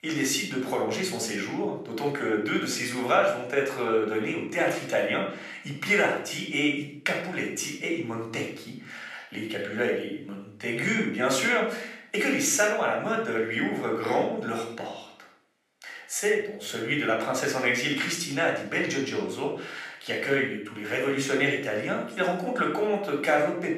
il décide de prolonger son séjour, d'autant que deux de ses ouvrages vont être donnés au théâtre italien, i Pirati et i Capuletti et i montecchi, les Capulets et les Montagu, bien sûr, et que les salons à la mode lui ouvrent grandes leurs portes. C'est dans celui de la princesse en exil Cristina di Belgiojoso qui accueille tous les révolutionnaires italiens qu'il rencontre le comte Carlo